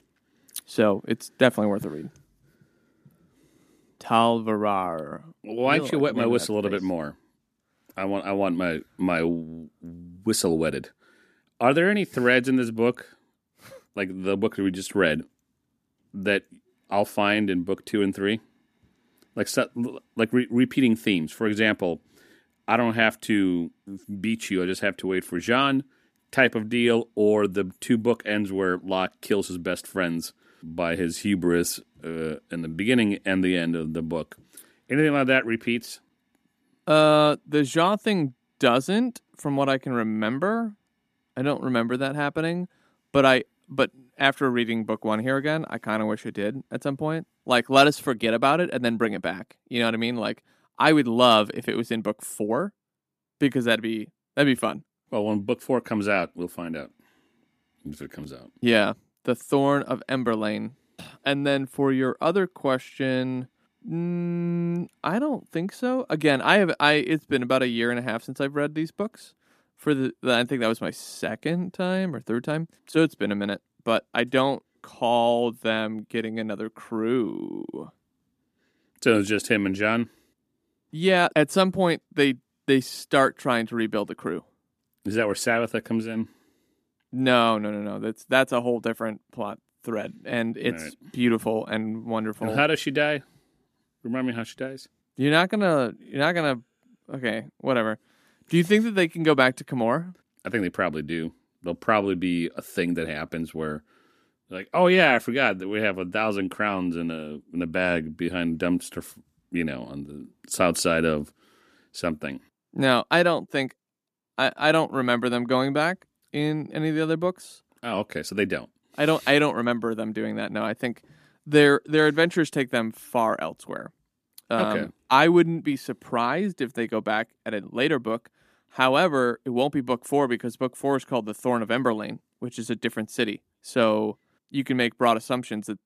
So it's definitely worth a read. Talvarar. Why don't no, you wet I mean, my whistle a little bit more? I want I want my, my whistle wetted. Are there any threads in this book, like the book that we just read, that I'll find in book two and three? Like, like re- repeating themes. For example, I don't have to beat you, I just have to wait for Jean type of deal, or the two book ends where Locke kills his best friends. By his hubris, uh, in the beginning and the end of the book, anything like that repeats uh the Ja thing doesn't from what I can remember. I don't remember that happening, but i but after reading Book one here again, I kind of wish it did at some point, like let us forget about it and then bring it back. You know what I mean? like I would love if it was in book four because that'd be that'd be fun well, when Book four comes out, we'll find out if it comes out, yeah. The Thorn of Emberlane. and then for your other question, mm, I don't think so. Again, I have—I it's been about a year and a half since I've read these books. For the, the, I think that was my second time or third time, so it's been a minute. But I don't call them getting another crew. So it's just him and John. Yeah, at some point they they start trying to rebuild the crew. Is that where Sabbath comes in? No, no, no, no. That's that's a whole different plot thread, and it's right. beautiful and wonderful. And how does she die? Remind me how she dies. You're not gonna. You're not gonna. Okay, whatever. Do you think that they can go back to Kamor? I think they probably do. There'll probably be a thing that happens where, like, oh yeah, I forgot that we have a thousand crowns in a in a bag behind dumpster, you know, on the south side of something. No, I don't think. I, I don't remember them going back. In any of the other books? Oh, okay. So they don't. I don't I don't remember them doing that. No, I think their their adventures take them far elsewhere. Um, okay. I wouldn't be surprised if they go back at a later book. However, it won't be book four because book four is called The Thorn of Emberlane, which is a different city. So you can make broad assumptions that